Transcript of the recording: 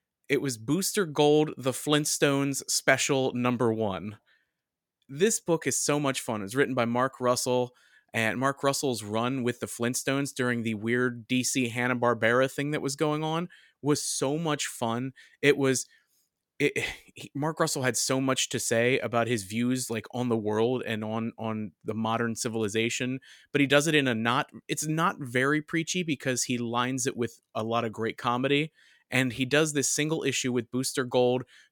it was booster gold the flintstones special number one this book is so much fun it's written by mark russell and mark russell's run with the flintstones during the weird dc hanna-barbera thing that was going on was so much fun it was it, he, Mark Russell had so much to say about his views, like on the world and on on the modern civilization, but he does it in a not. It's not very preachy because he lines it with a lot of great comedy, and he does this single issue with Booster Gold,